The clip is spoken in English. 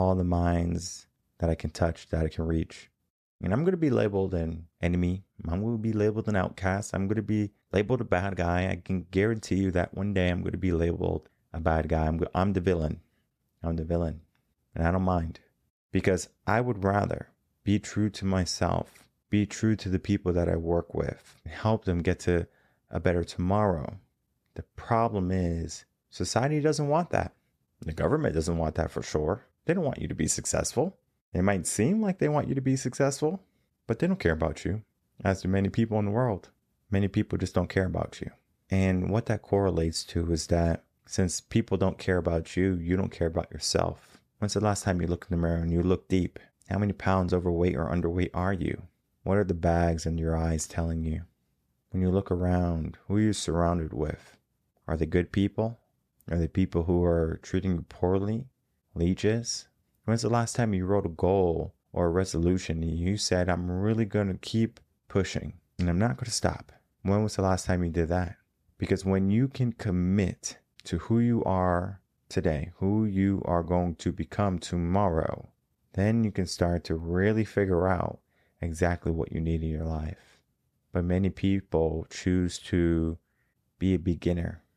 the minds that I can touch, that I can reach. And I'm going to be labeled an enemy. I'm going to be labeled an outcast. I'm going to be labeled a bad guy. I can guarantee you that one day I'm going to be labeled a bad guy. I'm, go- I'm the villain. I'm the villain. And I don't mind because I would rather. Be true to myself. Be true to the people that I work with. Help them get to a better tomorrow. The problem is society doesn't want that. The government doesn't want that for sure. They don't want you to be successful. It might seem like they want you to be successful, but they don't care about you. As do many people in the world. Many people just don't care about you. And what that correlates to is that since people don't care about you, you don't care about yourself. When's the last time you look in the mirror and you look deep? How many pounds overweight or underweight are you? What are the bags in your eyes telling you? When you look around, who are you surrounded with? Are they good people? Are they people who are treating you poorly, leeches? When's the last time you wrote a goal or a resolution and you said, I'm really gonna keep pushing and I'm not gonna stop? When was the last time you did that? Because when you can commit to who you are today, who you are going to become tomorrow, then you can start to really figure out exactly what you need in your life but many people choose to be a beginner